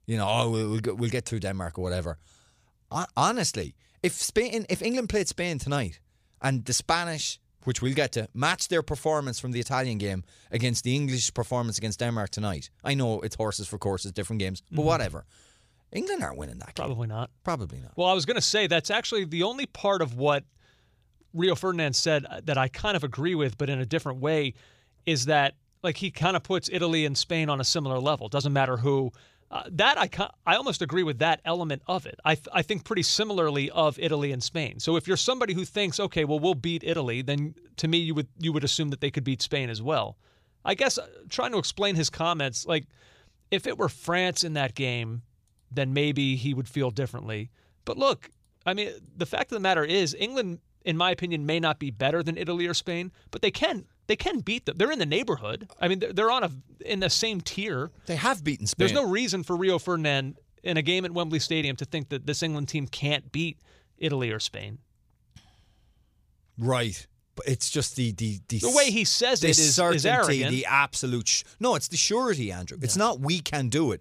You know, oh, we'll, we'll get through Denmark or whatever. O- honestly, if Spain if England played Spain tonight and the Spanish which we'll get to match their performance from the Italian game against the English performance against Denmark tonight. I know it's horses for courses, different games, but mm-hmm. whatever. England are not winning that. Game. Probably not. Probably not. Well, I was going to say that's actually the only part of what Rio Ferdinand said that I kind of agree with, but in a different way, is that like he kind of puts Italy and Spain on a similar level. It doesn't matter who. Uh, that I ca- I almost agree with that element of it. I th- I think pretty similarly of Italy and Spain. So if you're somebody who thinks okay, well we'll beat Italy, then to me you would you would assume that they could beat Spain as well. I guess trying to explain his comments like if it were France in that game, then maybe he would feel differently. But look, I mean the fact of the matter is England in my opinion may not be better than Italy or Spain but they can they can beat them they're in the neighborhood i mean they're on a in the same tier they have beaten spain there's no reason for rio fernand in a game at Wembley stadium to think that this england team can't beat italy or spain right but it's just the the, the, the way he says the it is certainty is the absolute sh- no it's the surety andrew it's yeah. not we can do